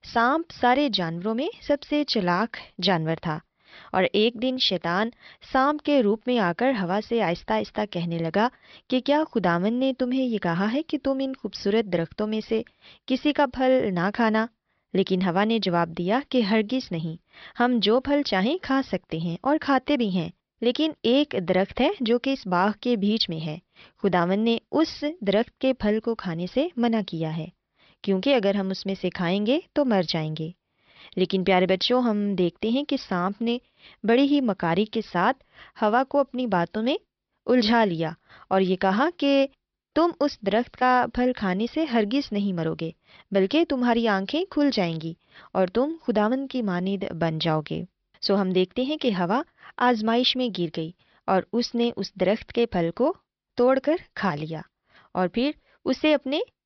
سانپ سارے جانوروں میں سب سے چلاک جانور تھا اور ایک دن شیطان سانپ کے روپ میں آ کر ہوا سے آہستہ آہستہ کہنے لگا کہ کیا خداون نے تمہیں یہ کہا ہے کہ تم ان خوبصورت درختوں میں سے کسی کا پھل نہ کھانا لیکن ہوا نے جواب دیا کہ ہرگز نہیں ہم جو پھل چاہیں کھا سکتے ہیں اور کھاتے بھی ہیں لیکن ایک درخت ہے جو کہ اس باغ کے بیچ میں ہے خداون نے اس درخت کے پھل کو کھانے سے منع کیا ہے کیونکہ اگر ہم اس میں سے کھائیں گے تو مر جائیں گے لیکن پیارے بچوں ہم دیکھتے ہیں کہ سانپ نے بڑی ہی مکاری کے ساتھ ہوا کو اپنی باتوں میں الجھا لیا اور یہ کہا کہ تم اس درخت کا پھل کھانے سے ہرگز نہیں مروگے بلکہ تمہاری آنکھیں کھل جائیں گی اور تم خداون کی ماند بن جاؤ گے سو so, ہم دیکھتے ہیں کہ ہوا آزمائش میں گر گئی اور اس نے اس نے درخت کے پھل کو توڑ کر کھا لیا اور پھر اسے اپنے